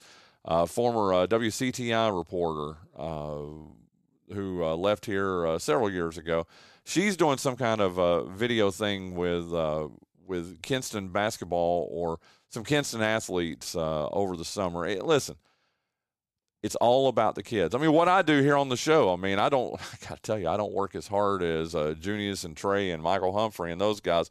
former uh, wcti reporter, uh, who uh, left here uh, several years ago. she's doing some kind of a uh, video thing with uh, with kinston basketball or some kinston athletes uh, over the summer. Hey, listen it's all about the kids i mean what i do here on the show i mean i don't i gotta tell you i don't work as hard as uh, junius and trey and michael humphrey and those guys